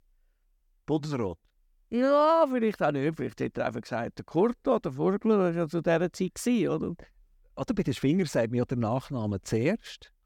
Bundesrat. «Ja, vielleicht auch nicht. Vielleicht hat er einfach gesagt, der Kurt oder der Vogel, das war ja zu dieser Zeit.» «Oder, oder bei den Schwängern sagt mir ja der Nachname zuerst.»